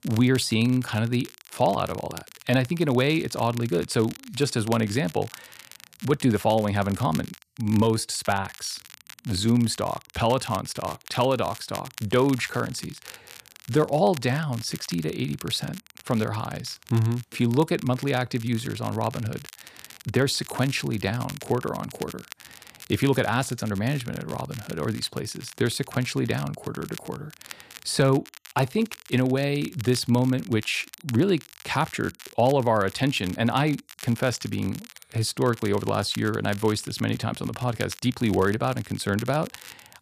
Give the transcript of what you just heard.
we are seeing kind of the fallout of all that. And I think in a way it's oddly good. So just as one example, what do the following have in common? Most SPACs, Zoom stock, Peloton stock, Teladoc stock, Doge currencies—they're all down sixty to eighty percent from their highs. Mm-hmm. If you look at monthly active users on Robinhood, they're sequentially down quarter on quarter. If you look at assets under management at Robinhood or these places, they're sequentially down quarter to quarter. So I think, in a way, this moment, which really captured all of our attention, and I confess to being historically over the last year, and I've voiced this many times on the podcast, deeply worried about and concerned about,